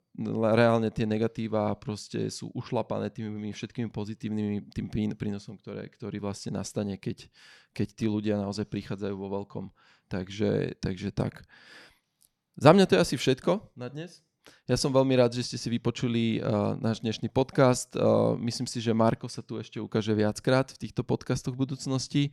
reálne tie negatíva proste sú ušlapané tým všetkými pozitívnymi tým prínosom, ktoré, ktorý vlastne nastane, keď, keď tí ľudia naozaj prichádzajú vo veľkom. Takže, takže tak. Za mňa to je asi všetko na dnes. Ja som veľmi rád, že ste si vypočuli náš dnešný podcast. Myslím si, že Marko sa tu ešte ukáže viackrát v týchto podcastoch v budúcnosti.